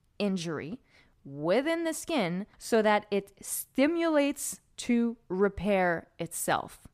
injury within the skin so that it stimulates to repair itself.